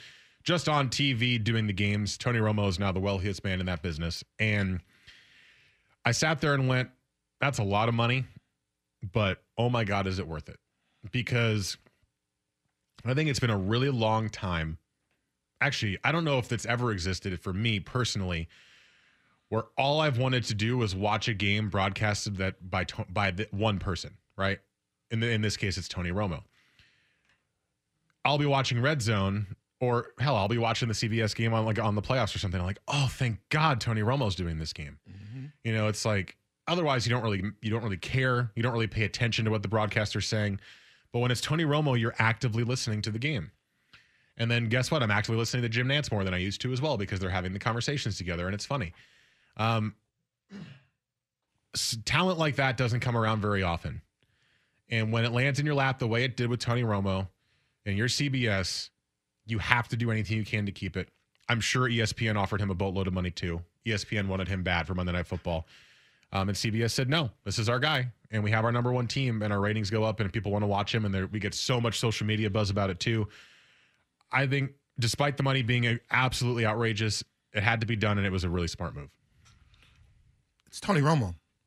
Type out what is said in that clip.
just on TV doing the games, Tony Romo is now the well man in that business. And I sat there and went, "That's a lot of money, but oh my God, is it worth it?" Because I think it's been a really long time. Actually, I don't know if that's ever existed for me personally, where all I've wanted to do was watch a game broadcasted that by to- by the- one person, right? In the- in this case, it's Tony Romo. I'll be watching Red Zone, or hell, I'll be watching the CBS game on like on the playoffs or something. I'm Like, oh, thank God, Tony Romo's doing this game. Mm-hmm. You know, it's like otherwise you don't really you don't really care, you don't really pay attention to what the broadcasters saying. But when it's Tony Romo, you're actively listening to the game. And then guess what? I'm actually listening to Jim Nance more than I used to as well because they're having the conversations together, and it's funny. Um, talent like that doesn't come around very often. And when it lands in your lap the way it did with Tony Romo and your CBS, you have to do anything you can to keep it. I'm sure ESPN offered him a boatload of money too. ESPN wanted him bad for Monday Night Football. Um, and CBS said, no, this is our guy. And we have our number one team, and our ratings go up, and people want to watch him. And there, we get so much social media buzz about it, too. I think, despite the money being absolutely outrageous, it had to be done, and it was a really smart move. It's Tony Romo.